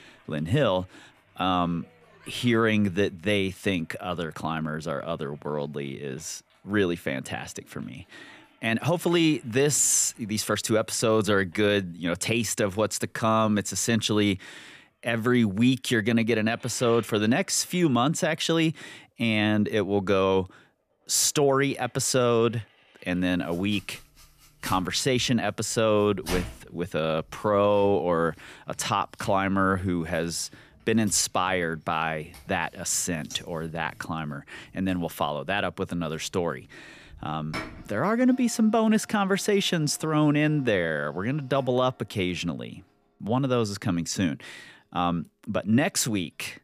Lynn Hill. Um, hearing that they think other climbers are otherworldly is really fantastic for me and hopefully this these first two episodes are a good you know taste of what's to come it's essentially every week you're going to get an episode for the next few months actually and it will go story episode and then a week conversation episode with with a pro or a top climber who has been inspired by that ascent or that climber. And then we'll follow that up with another story. Um, there are going to be some bonus conversations thrown in there. We're going to double up occasionally. One of those is coming soon. Um, but next week